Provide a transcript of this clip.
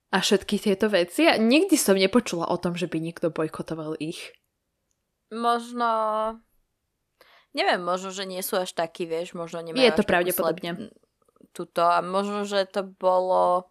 a všetky tieto veci a nikdy som nepočula o tom, že by niekto bojkotoval ich. Možno. Neviem, možno, že nie sú až takí, vieš, možno nemá Je to pravdepodobne. ...tuto a možno, že to bolo...